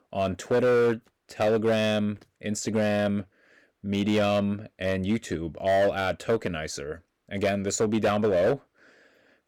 on Twitter, Telegram, Instagram, Medium, and YouTube, all at TOKENICER. Again, this will be down below.